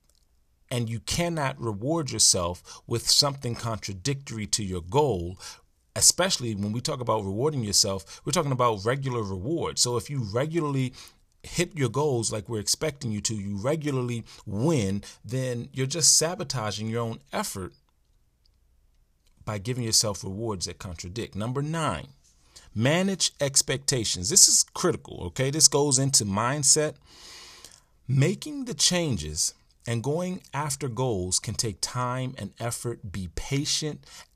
And you cannot reward yourself with something contradictory to your goal, especially when we talk about rewarding yourself. We're talking about regular rewards. So if you regularly hit your goals like we're expecting you to, you regularly win, then you're just sabotaging your own effort by giving yourself rewards that contradict. Number nine manage expectations. This is critical, okay? This goes into mindset. Making the changes and going after goals can take time and effort. Be patient